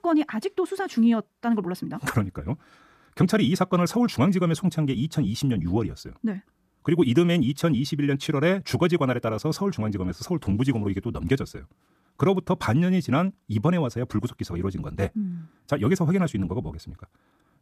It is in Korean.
아직도 수사 중이었다는 걸 몰랐습니다. 그러니까요. 경찰이 이 사건을 서울중앙지검에 송치한 게 2020년 6월이었어요. 네. 그리고 이듬해인 2021년 7월에 주거지 관할에 따라서 서울중앙지검에서 서울동부지검으로 이게 또 넘겨졌어요. 그로부터 반년이 지난 이번에 와서야 불구속 기사가 이루어진 건데 음. 자, 여기서 확인할 수 있는 거가 뭐겠습니까?